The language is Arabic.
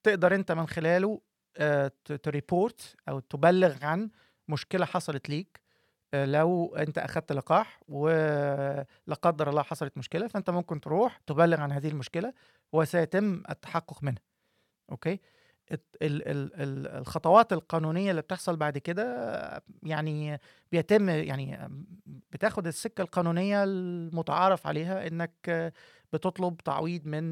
تقدر انت من خلاله تريبورت uh او تبلغ عن مشكله حصلت ليك لو انت اخذت لقاح ولا قدر الله حصلت مشكله فانت ممكن تروح تبلغ عن هذه المشكله وسيتم التحقق منها اوكي ال- ال- ال- الخطوات القانونيه اللي بتحصل بعد كده يعني بيتم يعني بتاخد السكه القانونيه المتعارف عليها انك بتطلب تعويض من